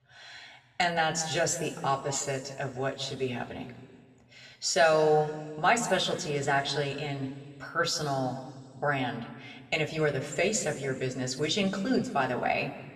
And that's just the opposite of what should be happening. So, my specialty is actually in personal brand. And if you are the face of your business, which includes, by the way,